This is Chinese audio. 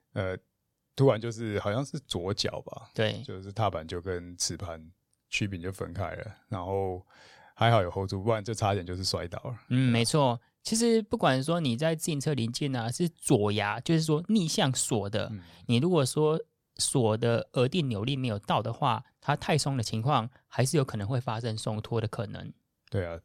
呃。突然就是好像是左脚吧，对，就是踏板就跟磁盘曲柄就分开了，然后还好有后足，不然这差点就是摔倒了。嗯，没错，其实不管说你在自行车零件啊，是左牙，就是说逆向锁的，你如果说锁的额定扭力没有到的话，它太松的情况，还是有可能会发生松脱的可能。对啊